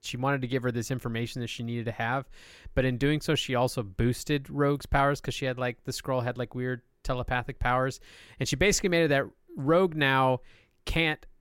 She wanted to give her this information that she needed to have, but in doing so, she also boosted Rogue's powers because she had like the scroll had like weird telepathic powers, and she basically made it that Rogue now can't.